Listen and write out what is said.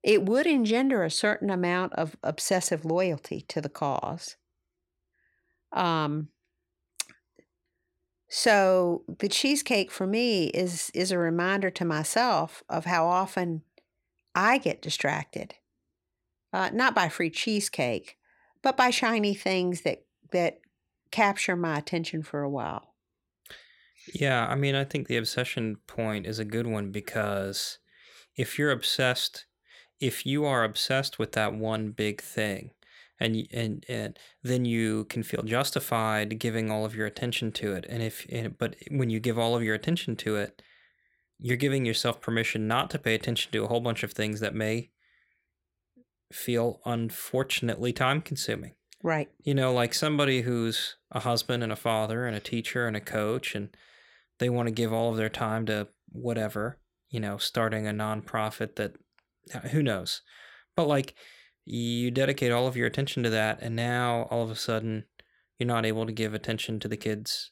it would engender a certain amount of obsessive loyalty to the cause. Um so, the cheesecake for me is, is a reminder to myself of how often I get distracted, uh, not by free cheesecake, but by shiny things that, that capture my attention for a while. Yeah, I mean, I think the obsession point is a good one because if you're obsessed, if you are obsessed with that one big thing, and and and then you can feel justified giving all of your attention to it and if and, but when you give all of your attention to it you're giving yourself permission not to pay attention to a whole bunch of things that may feel unfortunately time consuming right you know like somebody who's a husband and a father and a teacher and a coach and they want to give all of their time to whatever you know starting a nonprofit that who knows but like you dedicate all of your attention to that and now all of a sudden you're not able to give attention to the kids